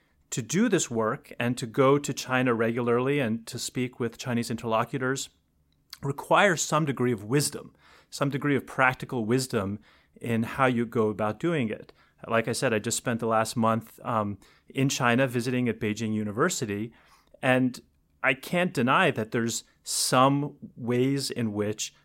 to do this work and to go to china regularly and to speak with chinese interlocutors requires some degree of wisdom, some degree of practical wisdom in how you go about doing it. like i said, i just spent the last month um, in china visiting at beijing university, and i can't deny that there's some ways in which